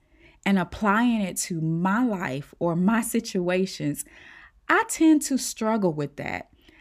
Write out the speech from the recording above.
and applying it to my life or my situations i tend to struggle with that